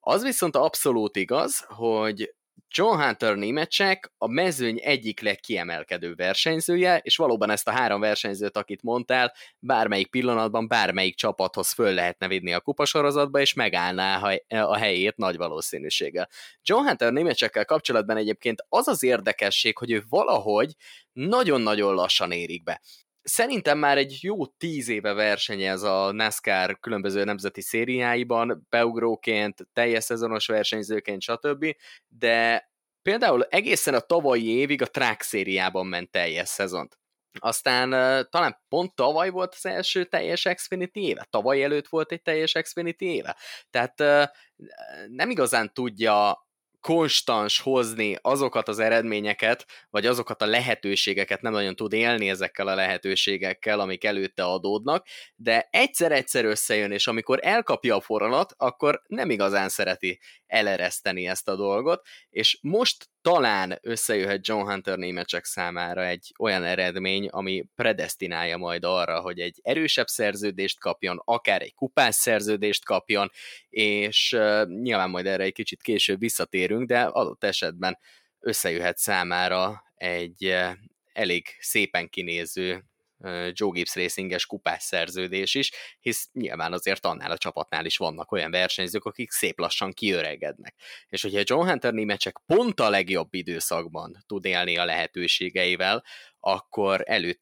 Az viszont abszolút igaz, hogy John Hunter Németschek a mezőny egyik legkiemelkedő versenyzője, és valóban ezt a három versenyzőt, akit mondtál, bármelyik pillanatban, bármelyik csapathoz föl lehetne vidni a kupasorozatba, és megállná a helyét nagy valószínűséggel. John Hunter Németschekkel kapcsolatban egyébként az az érdekesség, hogy ő valahogy nagyon-nagyon lassan érik be. Szerintem már egy jó tíz éve versenyez a NASCAR különböző nemzeti szériáiban, beugróként, teljes szezonos versenyzőként, stb., de például egészen a tavalyi évig a track szériában ment teljes szezont. Aztán talán pont tavaly volt az első teljes Xfinity éve, tavaly előtt volt egy teljes Xfinity éve. Tehát nem igazán tudja konstans hozni azokat az eredményeket, vagy azokat a lehetőségeket, nem nagyon tud élni ezekkel a lehetőségekkel, amik előtte adódnak, de egyszer-egyszer összejön, és amikor elkapja a forralat, akkor nem igazán szereti elereszteni ezt a dolgot, és most talán összejöhet John Hunter németsek számára egy olyan eredmény, ami predestinálja majd arra, hogy egy erősebb szerződést kapjon, akár egy kupás szerződést kapjon, és nyilván majd erre egy kicsit később visszatérünk, de adott esetben összejöhet számára egy elég szépen kinéző Joe Gibbs racing kupás szerződés is, hisz nyilván azért annál a csapatnál is vannak olyan versenyzők, akik szép lassan kiöregednek. És hogyha John Hunter német csak pont a legjobb időszakban tud élni a lehetőségeivel, akkor